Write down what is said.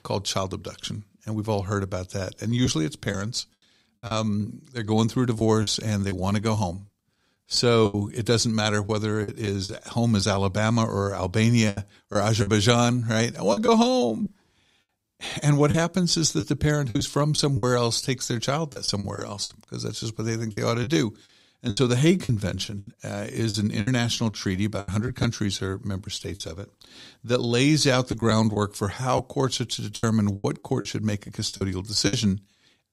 called child abduction. And we've all heard about that. And usually it's parents. Um, they're going through a divorce and they want to go home. So it doesn't matter whether it is home is Alabama or Albania or Azerbaijan, right? I want to go home. And what happens is that the parent who's from somewhere else takes their child that somewhere else because that's just what they think they ought to do. And so the Hague Convention uh, is an international treaty, about 100 countries are member states of it, that lays out the groundwork for how courts are to determine what court should make a custodial decision